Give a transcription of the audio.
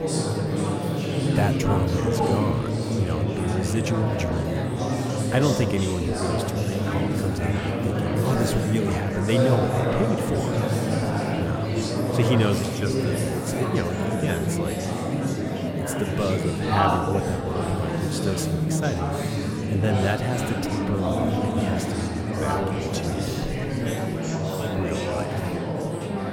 that drama is gone. You know, it'll be a residual dream. I don't think anyone who goes to Recall comes out of it thinking, "Oh, this really happened." They know what they paid for. You know, so he knows it's just that it's it, You know, again, it's like it's the buzz of having what that would have been like which does seem exciting and then that has to taper off and he has to move back into real life